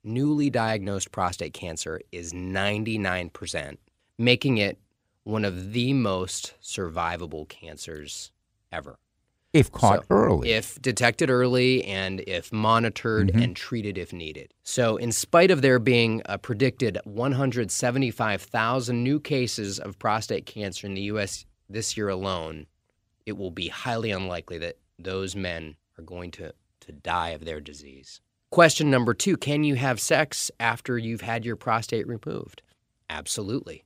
newly diagnosed prostate cancer is 99%, making it one of the most survivable cancers ever. If caught so early. If detected early and if monitored mm-hmm. and treated if needed. So, in spite of there being a predicted 175,000 new cases of prostate cancer in the US this year alone, it will be highly unlikely that those men are going to, to die of their disease question number two can you have sex after you've had your prostate removed absolutely